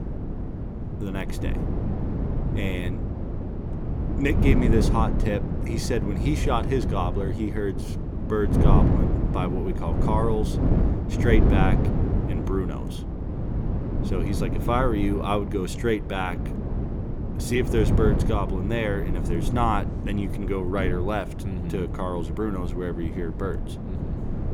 the next day. And Nick gave me this hot tip. He said when he shot his gobbler, he heard birds gobbling by what we call Carl's, straight back, and Bruno's. So he's like, If I were you, I would go straight back see if there's birds gobbling there and if there's not, then you can go right or left mm-hmm. to carl's or bruno's wherever you hear birds. Mm-hmm.